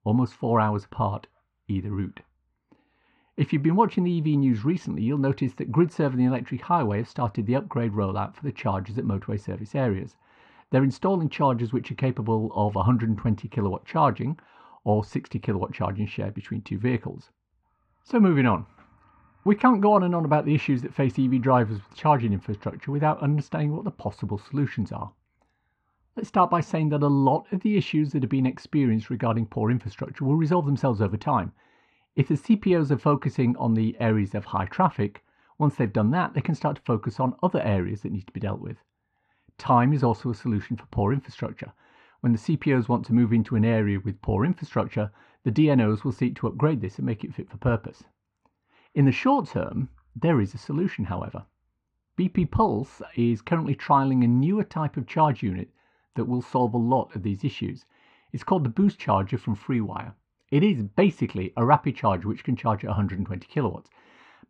almost four hours apart either route. If you've been watching the EV news recently, you'll notice that GridServe and the Electric Highway have started the upgrade rollout for the chargers at motorway service areas. They're installing chargers which are capable of 120kW charging, or 60kW charging shared between two vehicles. So, moving on. We can't go on and on about the issues that face EV drivers with charging infrastructure without understanding what the possible solutions are. Let's start by saying that a lot of the issues that have been experienced regarding poor infrastructure will resolve themselves over time. If the CPOs are focusing on the areas of high traffic, once they've done that, they can start to focus on other areas that need to be dealt with. Time is also a solution for poor infrastructure. When the CPOs want to move into an area with poor infrastructure, the DNOs will seek to upgrade this and make it fit for purpose. In the short term, there is a solution, however. BP Pulse is currently trialling a newer type of charge unit that will solve a lot of these issues. It's called the Boost Charger from Freewire. It is basically a rapid charger which can charge at 120 kilowatts,